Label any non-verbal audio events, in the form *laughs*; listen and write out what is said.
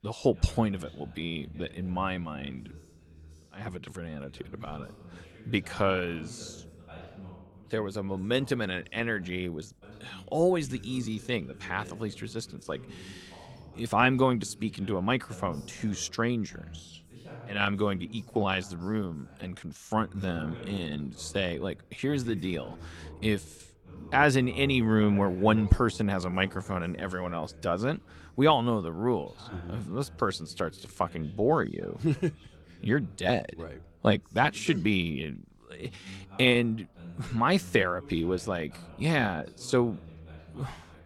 the whole point of it will be that in my mind, I have a different attitude about it. Because there was a momentum and an energy was always the easy thing the path of least resistance like if i'm going to speak into a microphone to strangers and i'm going to equalize the room and confront them and say like here's the deal if as in any room where one person has a microphone and everyone else doesn't we all know the rules mm-hmm. if this person starts to fucking bore you *laughs* you're dead right like that should be and, and my therapy was like, yeah, so